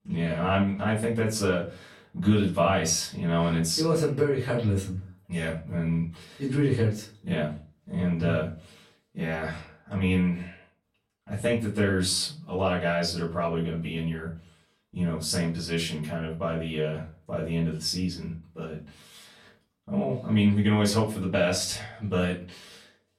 yeah i'm i think that's a good advice you know and it's it was a very hard lesson yeah and it really hurts yeah and uh, yeah i mean i think that there's a lot of guys that are probably going to be in your you know same position kind of by the uh, by the end of the season but Oh, well, I mean, we can always hope for the best, but